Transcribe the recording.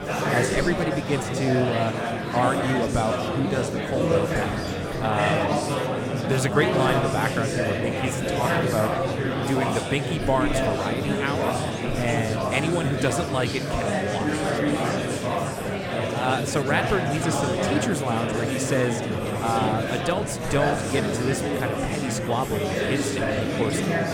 as everybody begins to uh, argue about who does the cold open. Um there's a great line in the background here where Binky's talking about doing the Binky Barnes variety hour and anyone who doesn't like it can walk. uh so Ratburn leads us to the teachers lounge where he says uh adults don't get into this kind of petty squabbling that kids do but of course